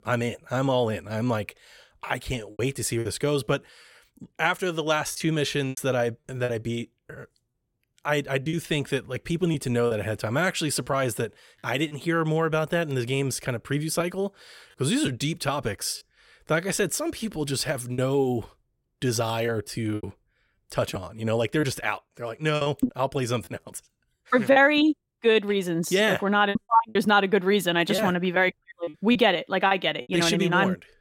I'm in. I'm all in. I'm like I can't wait to see where this goes. But after the last two missions that I that I beat er, I, I do think that like people need to know that ahead of time. I'm actually surprised that I didn't hear more about that in the game's kind of preview cycle because these are deep topics. That, like I said, some people just have no desire to touch on. You know, like they're just out. They're like, no, I'll play something else for very good reasons. Yeah, like, we're not implying there's not a good reason. I just yeah. want to be very clear. like we get it. Like I get it. You they know should what I mean?